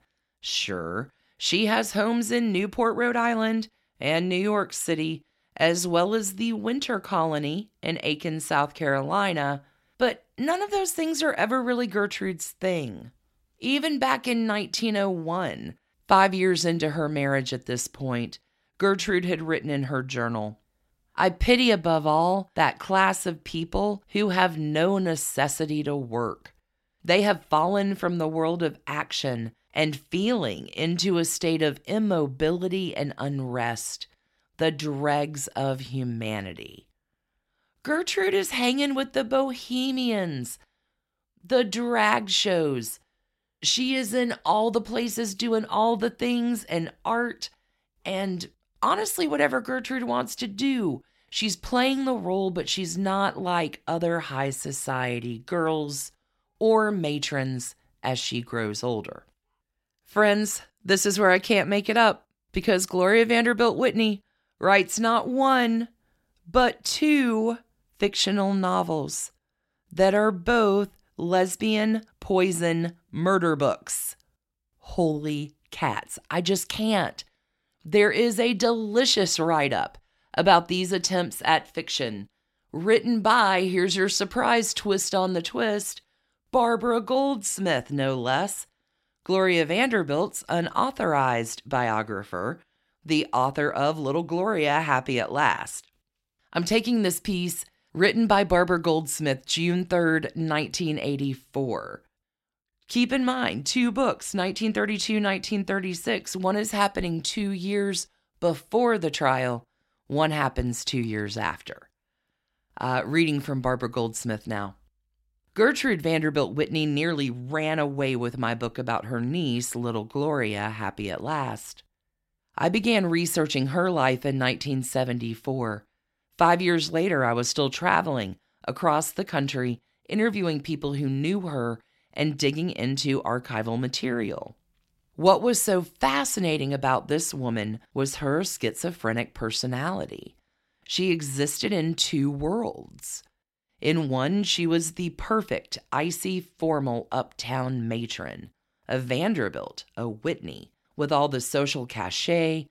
Sure, she has homes in Newport, Rhode Island, and New York City, as well as the winter colony in Aiken, South Carolina, but none of those things are ever really Gertrude's thing. Even back in 1901, five years into her marriage at this point, Gertrude had written in her journal, I pity above all that class of people who have no necessity to work. They have fallen from the world of action and feeling into a state of immobility and unrest, the dregs of humanity. Gertrude is hanging with the bohemians, the drag shows. She is in all the places doing all the things and art and. Honestly, whatever Gertrude wants to do, she's playing the role, but she's not like other high society girls or matrons as she grows older. Friends, this is where I can't make it up because Gloria Vanderbilt Whitney writes not one, but two fictional novels that are both lesbian poison murder books. Holy cats. I just can't there is a delicious write-up about these attempts at fiction written by here's your surprise twist on the twist barbara goldsmith no less gloria vanderbilt's unauthorized biographer the author of little gloria happy at last. i'm taking this piece written by barbara goldsmith june third nineteen eighty four. Keep in mind, two books, 1932 1936. One is happening two years before the trial, one happens two years after. Uh, reading from Barbara Goldsmith now Gertrude Vanderbilt Whitney nearly ran away with my book about her niece, Little Gloria, Happy at Last. I began researching her life in 1974. Five years later, I was still traveling across the country, interviewing people who knew her. And digging into archival material. What was so fascinating about this woman was her schizophrenic personality. She existed in two worlds. In one, she was the perfect, icy, formal uptown matron, a Vanderbilt, a Whitney, with all the social cachet,